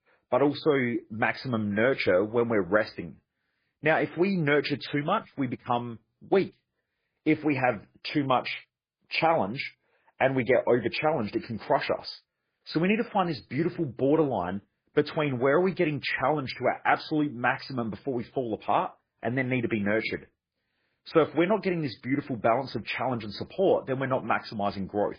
but also maximum nurture when we're resting. Now, if we nurture too much, we become weak. If we have too much, Challenge and we get over challenged, it can crush us. So, we need to find this beautiful borderline between where are we getting challenged to our absolute maximum before we fall apart and then need to be nurtured. So, if we're not getting this beautiful balance of challenge and support, then we're not maximizing